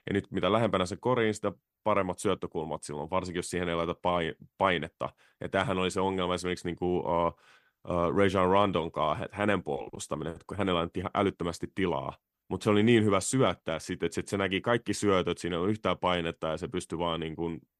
Ja nyt mitä lähempänä sen koriin, niin sitä paremmat syöttökulmat silloin, on. varsinkin jos siihen ei laita painetta. Ja tämähän oli se ongelma esimerkiksi niin uh, uh, Randon kanssa, hänen puolustaminen, että, kun hänellä on ihan älyttömästi tilaa, mutta se oli niin hyvä syöttää että se näki kaikki syötöt, siinä on yhtään painetta ja se pystyy vaan niin kun